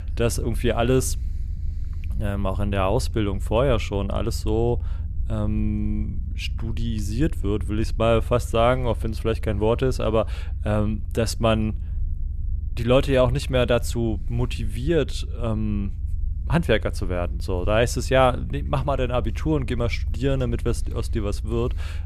dass irgendwie alles, ähm, auch in der Ausbildung vorher schon, alles so ähm, studisiert wird, will ich es mal fast sagen, auch wenn es vielleicht kein Wort ist, aber ähm, dass man die Leute ja auch nicht mehr dazu motiviert, ähm, Handwerker zu werden, so, da heißt es, ja, mach mal dein Abitur und geh mal studieren, damit was, aus dir was wird,